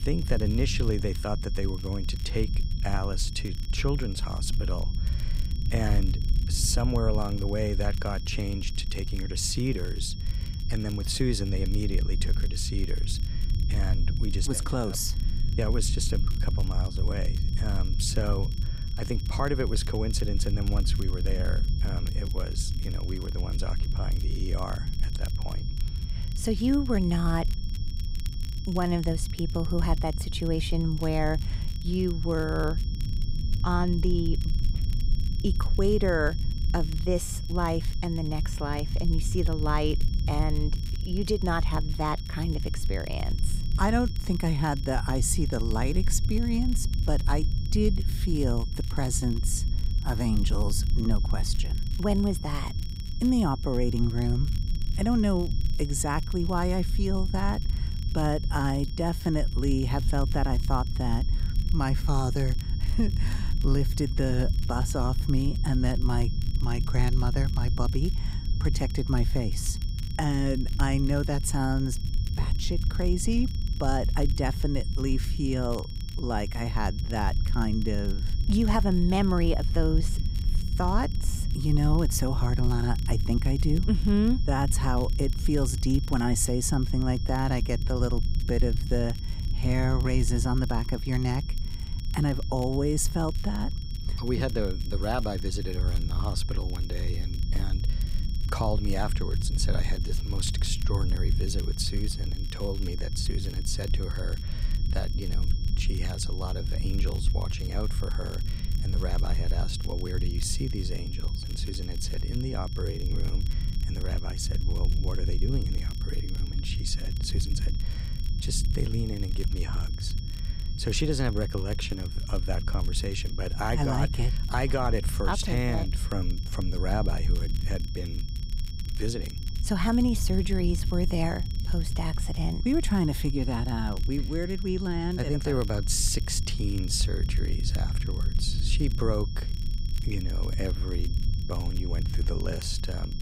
think that initially they thought that they were going to take Alice to Children's Hospital. And somewhere along the way, that got changed to taking her to Cedars. And then with Susan, they immediately took her to Cedars. And we just was ended close. Up yeah, it was just a couple miles away. Um, so I think part of it was coincidence. And then once we were there, um, it was, you know, we were the ones occupying the ER at that point. So you were not one of those people who had that situation where you were on the equator of this life and the next life, and you see the light and you did not have that kind of experience. I don't think I had the I see the light experience, but I did feel the presence of angels, no question. When was that? In the operating room. I don't know exactly why I feel that, but I definitely have felt that. I thought that my father lifted the bus off me and that my, my grandmother, my bubby, protected my face. And I know that sounds batshit crazy, but I definitely feel like I had that kind of... You have a memory of those thoughts? You know, it's so hard, Alana. I think I do. Mm-hmm. That's how it feels deep when I say something like that. I get the little bit of the hair raises on the back of your neck. And I've always felt that. We had the, the rabbi visited her in the hospital one day and... and called me afterwards and said i had this most extraordinary visit with susan and told me that susan had said to her that you know she has a lot of angels watching out for her and the rabbi had asked well where do you see these angels and susan had said in the operating room and the rabbi said well what are they doing in the operating room and she said susan said just they lean in and give me hugs so she doesn't have recollection of, of that conversation but i, I got like i got it firsthand from from the rabbi who had, had been visiting so how many surgeries were there post-accident we were trying to figure that out We, where did we land i think about... there were about 16 surgeries afterwards she broke you know every bone you went through the list um,